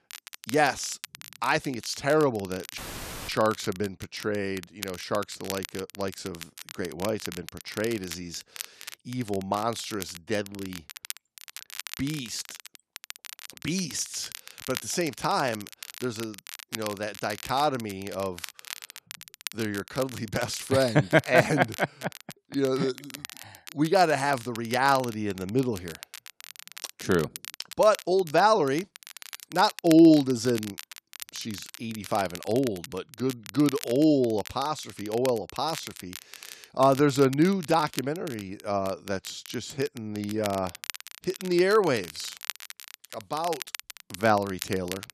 yes i think it's terrible that sharks have been portrayed you know sharks the likes of great whites have been portrayed as these evil monstrous deadly beasts beasts but at the same time there's a you know that dichotomy of they're your cuddly best friend, and you know the, the, we got to have the reality in the middle here. True, but old Valerie, not old as in she's eighty-five and old, but good, good old apostrophe o l apostrophe. Uh, there's a new documentary uh, that's just hitting the uh, hitting the airwaves about Valerie Taylor